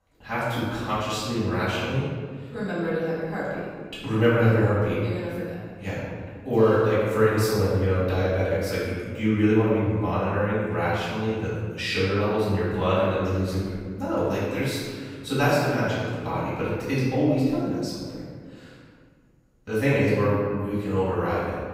have to consciously and rationally remember to have your heartbeat. Remember to yeah. have your heartbeat. You're gonna forget. Yeah. yeah. Or like for insulin, you know, diabetics, like, do you, you really want to be monitoring rationally the sugar levels in your blood right. and then releasing? No, like, yeah. there's. So that's the magic of the body, but it is always telling us something. The thing is, where we can override it,